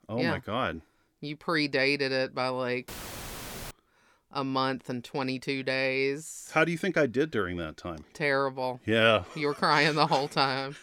Oh yeah. my god! You predated it by like a month and twenty two days. How do you think I did during that time? Terrible. Yeah, you were crying the whole time.